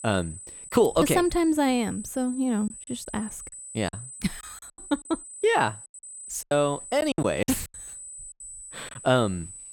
Um Cool. Okay. Sometimes I am, so you know, you just ask. Yeah. yeah. So, anyways, um,